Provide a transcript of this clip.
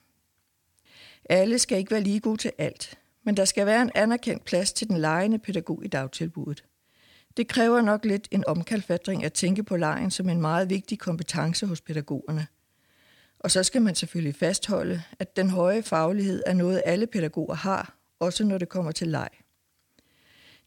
Alle skal ikke være lige gode til alt, men der skal være en anerkendt plads til den legende pædagog i dagtilbuddet. Det kræver nok lidt en omkalfatring at tænke på lejen som en meget vigtig kompetence hos pædagogerne. Og så skal man selvfølgelig fastholde, at den høje faglighed er noget, alle pædagoger har, også når det kommer til leg.